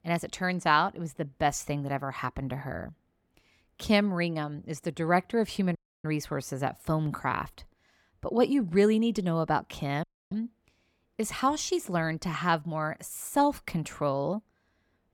And as it turns out, it was the best thing that ever happened to her. Kim Ringham is the director of human resources at Foamcraft. But what you really need to know about Kim is how she's learned to have more self control